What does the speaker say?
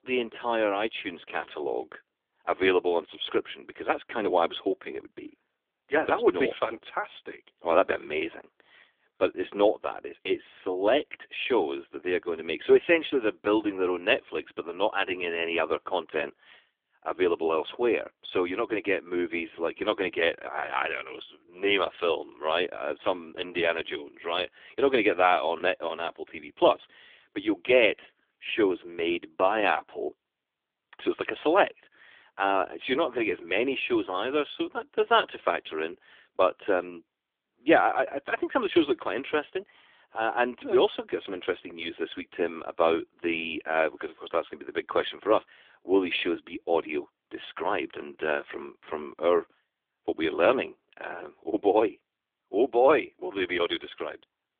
the entire iTunes catalog. Available on subscription because that's kind of what I was hoping it would be. Yeah, but that would not. be fantastic. Oh, that'd be amazing. But it's not that it's, it's select shows that they are going to make. So essentially, they're building their own Netflix, but they're not adding in any other content available elsewhere. So you're not going to get movies like you're not going to get I, I don't know name a film right uh, some Indiana Jones right you're not going to get that on Net, on Apple TV Plus. But you'll get shows made by Apple. So it's like a select. Uh, so you're not going to get as many shows either. So that, there's that to factor in. But um, yeah, I, I think some of the shows look quite interesting. Uh, and yeah. we also got some interesting news this week, Tim, about the uh, because of course that's going to be the big question for us: Will these shows be audio described? And uh, from from our, what we are learning? Uh, oh boy, oh boy, will they be audio described?